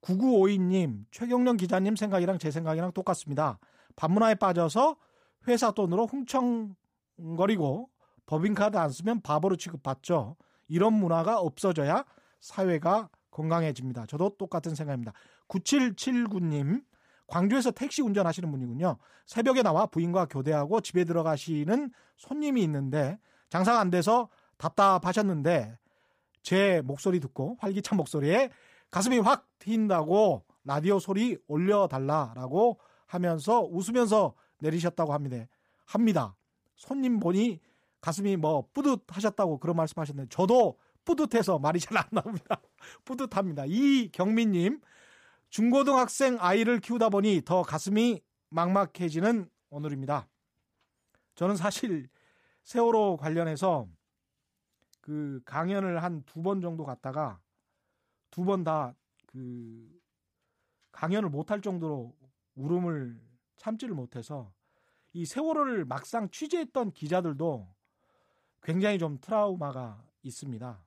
9952님. 최경련 기자님 생각이랑 제 생각이랑 똑같습니다. 반문화에 빠져서 회사 돈으로 흥청거리고 법인카드 안 쓰면 바보로 취급받죠. 이런 문화가 없어져야 사회가 건강해집니다. 저도 똑같은 생각입니다. 9779님. 광주에서 택시 운전하시는 분이군요. 새벽에 나와 부인과 교대하고 집에 들어가시는 손님이 있는데... 장사가 안 돼서 답답하셨는데 제 목소리 듣고 활기찬 목소리에 가슴이 확 튄다고 라디오 소리 올려달라라고 하면서 웃으면서 내리셨다고 합니다. 합니다. 손님 보니 가슴이 뭐 뿌듯하셨다고 그런 말씀 하셨는데 저도 뿌듯해서 말이 잘안 나옵니다. 뿌듯합니다. 이 경민님, 중고등학생 아이를 키우다 보니 더 가슴이 막막해지는 오늘입니다. 저는 사실 세월호 관련해서 그 강연을 한두번 정도 갔다가 두번다그 강연을 못할 정도로 울음을 참지를 못해서 이 세월호를 막상 취재했던 기자들도 굉장히 좀 트라우마가 있습니다.